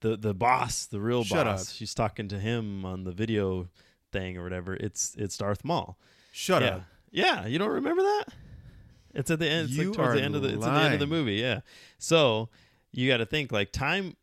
the the boss, the real Shut boss. Up. She's talking to him on the video or whatever it's it's darth maul shut yeah. up yeah you don't remember that it's at the end, it's you like towards are the end of the it's at the end of the movie yeah so you got to think like time